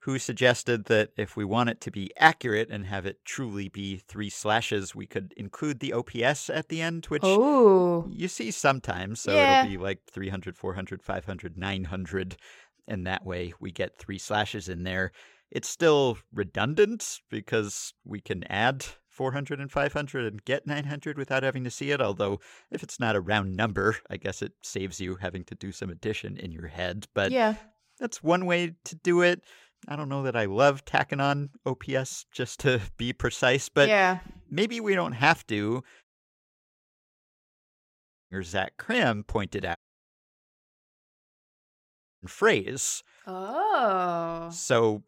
who suggested that if we want it to be accurate and have it truly be three slashes, we could include the OPS at the end, which Ooh. you see sometimes. So yeah. it'll be like 300, 400, 500, 900. And that way we get three slashes in there. It's still redundant because we can add. 400 and 500 and get 900 without having to see it. Although if it's not a round number, I guess it saves you having to do some addition in your head. But yeah, that's one way to do it. I don't know that I love tacking on OPS just to be precise, but yeah, maybe we don't have to ringer, Zach Cram, pointed out noun phrase. Oh, So